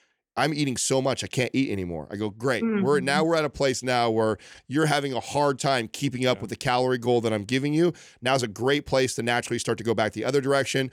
I'm eating so much I can't eat anymore. I go great. Mm-hmm. We're now we're at a place now where you're having a hard time keeping up yeah. with the calorie goal that I'm giving you. Now's a great place to naturally start to go back the other direction.